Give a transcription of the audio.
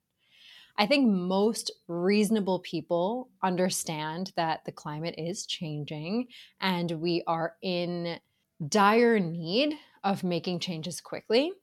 I think most reasonable people understand that the climate is changing and we are in dire need of making changes quickly